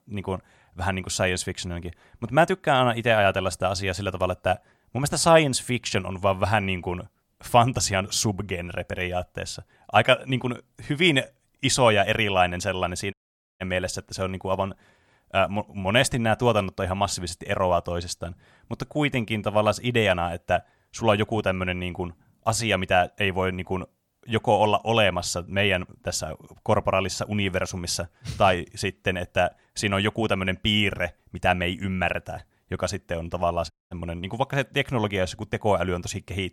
niin vähän niin kuin science fictionkin. Mutta mä tykkään aina itse ajatella sitä asiaa sillä tavalla, että mun mielestä science fiction on vaan vähän niin kuin fantasian subgenre periaatteessa. Aika niin kuin, hyvin iso ja erilainen sellainen siinä mielessä, että se on niin kuin avon, ää, monesti nämä tuotannot on ihan massiivisesti eroaa toisistaan. Mutta kuitenkin tavallaan ideana, että sulla on joku tämmöinen niin asia, mitä ei voi niin kuin, joko olla olemassa meidän tässä korporaalisessa universumissa tai sitten, että siinä on joku tämmöinen piirre, mitä me ei ymmärretä, joka sitten on tavallaan semmoinen, niin kuin vaikka se teknologia, jossa tekoäly on tosi